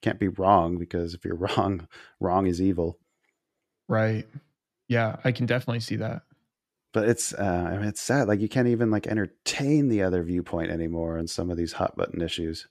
can't be wrong because if you're wrong, wrong is evil. Right. Yeah, I can definitely see that but it's uh, I mean, it's sad like you can't even like entertain the other viewpoint anymore on some of these hot button issues